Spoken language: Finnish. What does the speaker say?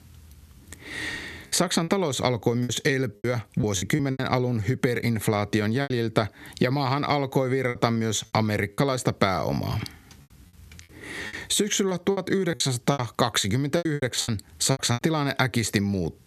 Saksan talous alkoi myös elpyä vuosikymmenen alun hyperinflaation jäljiltä ja maahan alkoi virrata myös amerikkalaista pääomaa. Syksyllä 1929 Saksan tilanne äkisti